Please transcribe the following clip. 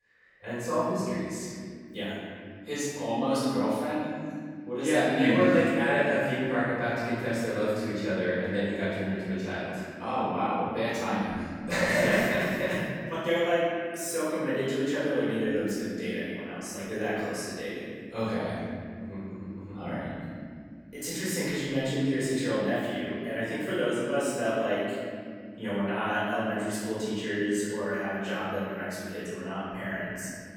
and solve mysteries. Yeah. His almost girlfriend? What does yeah, that mean? They were like at a theme park about to confess their love to each other and then he got turned into a child. Oh, wow. What bad timing. Yeah. But they're like so committed to each other, like neither of them's going to date anyone else. Like they're that close to dating. Okay. Mm-hmm. All right. It's interesting because you mentioned your six year old nephew. And I think for those of us that, like, you know, we're not elementary school teachers or have a job that interacts with kids and we're not parents,